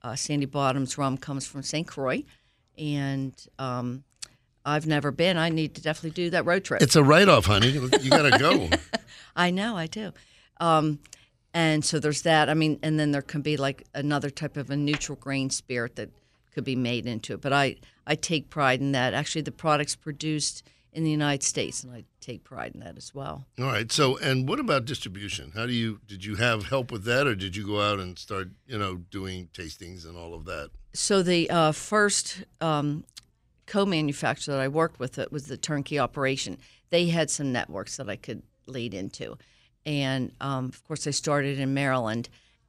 uh, Sandy Bottoms rum comes from Saint Croix, and um, I've never been. I need to definitely do that road trip. It's a write off, honey. You gotta go. I know, I do. Um, and so there's that. I mean, and then there can be like another type of a neutral grain spirit that could be made into it. But I, I take pride in that. Actually, the products produced in the United States, and I take pride in that as well. All right. So, and what about distribution? How do you, did you have help with that, or did you go out and start, you know, doing tastings and all of that? So the uh, first, um, Co-manufacturer that I worked with it was the turnkey operation. They had some networks that I could lead into, and um, of course I started in Maryland,